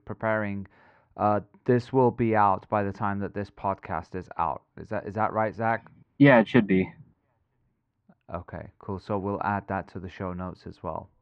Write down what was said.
preparing, uh, this will be out by the time that this podcast is out. Is that is that right, Zach? Yeah, it should be. Okay, cool. So we'll add that to the show notes as well.